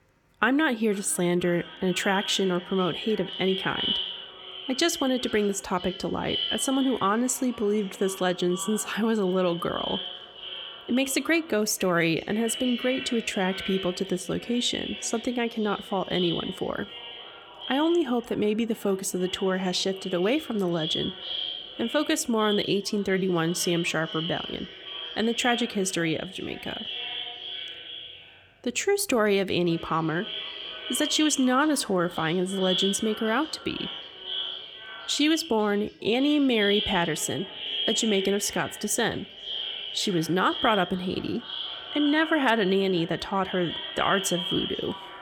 I'm not here to slander an attraction or promote hate of any kind. I just wanted to bring this topic to light as someone who honestly believed this legend since I was a little girl. It makes a great ghost story and has been great to attract people to this location, something I cannot fault anyone for. I only hope that maybe the focus of the tour has shifted away from the legend and focused more on the 1831 Sam Sharp Rebellion and the tragic history of Jamaica. The true story of Annie Palmer is that she was not as horrifying as the legends make her out to be. She was born Annie Mary Patterson, a Jamaican of Scots descent. She was not brought up in Haiti and never had a nanny that taught her the arts of voodoo.